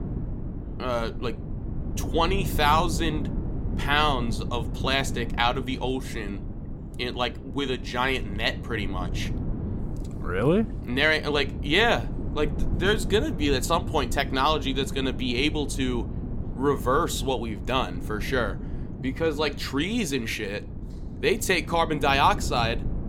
uh like 20,000 pounds of plastic out of the ocean. It, like with a giant net, pretty much. Really? And like, yeah. Like, th- there's gonna be at some point technology that's gonna be able to reverse what we've done for sure. Because, like, trees and shit, they take carbon dioxide